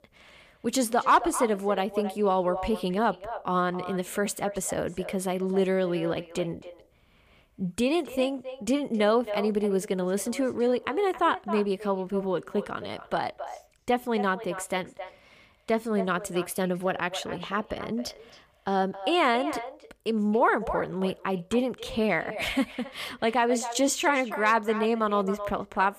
which is the opposite of what i think you all were picking up on in the first episode because i literally like didn't didn't think didn't know if anybody was going to listen to it really i mean i thought maybe a couple of people would click on it but definitely not the extent definitely not to the extent of what actually happened um, and more importantly i didn't care like i was just trying to grab the name on all these